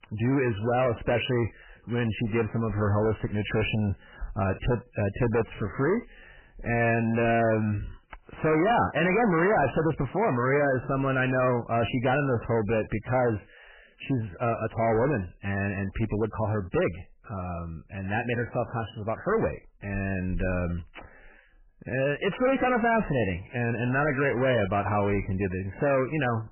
do as well especially when she gives some of her holistic nutrition uh, tip, uh, tidbits for free and um, so yeah and again maria i've said this before maria is someone i know uh, she got in this whole bit because she's a, a tall woman and, and people would call her big um, and that made her self-conscious about her weight and um it's really kind of fascinating and and not a great way about how we can do things so you know